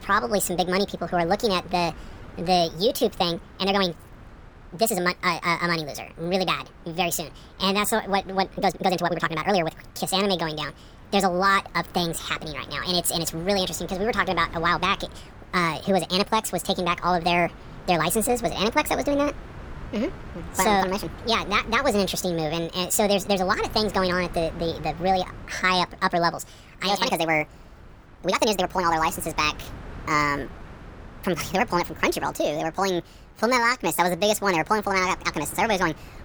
probably some big money people who are looking at the the YouTube thing, and they're going, "This is a mon- a, a money loser, really bad, very soon." And that's what what goes goes into what we were talking about earlier with Kiss Anime going down. There's a lot of things happening right now, and it's and it's really interesting because we were talking about a while back uh, who was it? Aniplex was taking back all of their their licenses. Was it Aniplex that was doing that? Mm-hmm. So formation. yeah, that, that was an interesting move, and, and so there's there's a lot of things going on at the the the really high up upper levels. I, it was funny cuz they were we got the news that they were pulling all their licenses back um from they were pulling it from Crunchyroll too they were pulling Fullmetal Alchemist that was the biggest one they were pulling Fullmetal Alchemist and so everybody was going